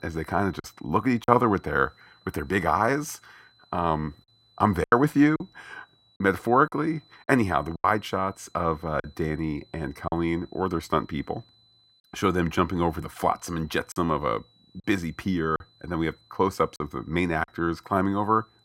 as they kind of just look at each other with their with their big eyes um, i'm there with you Metaphorically, anyhow, the wide shots of uh, Danny and Colleen or their stunt people show them jumping over the flotsam and jetsam of a busy pier. And then we have close ups of the main actors climbing over